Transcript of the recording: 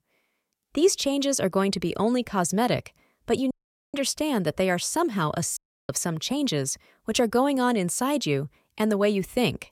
These changes are going to be only cosmetic, but you understand that they are somehow a symbol of some changes which are going on inside you and the way you think.